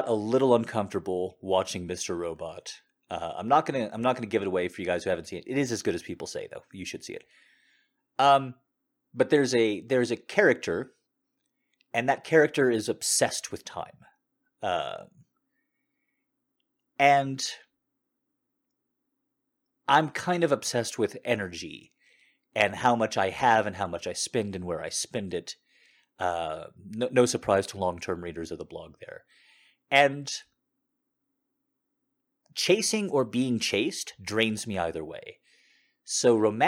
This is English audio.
a little uncomfortable watching Mister Robot. Uh, I'm not gonna. I'm not gonna give it away for you guys who haven't seen it. It is as good as people say, though. You should see it. Um, but there's a there's a character, and that character is obsessed with time. Uh, and I'm kind of obsessed with energy. And how much I have and how much I spend and where I spend it. Uh, no, no surprise to long term readers of the blog there. And chasing or being chased drains me either way. So,